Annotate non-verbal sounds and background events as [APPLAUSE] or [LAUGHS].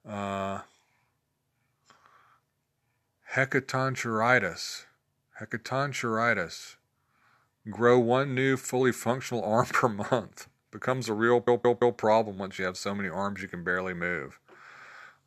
Uh, Hecatonchiridus, Hecatonchiridus, grow one new fully functional arm per month. [LAUGHS] Becomes a real problem once you have so many arms you can barely move.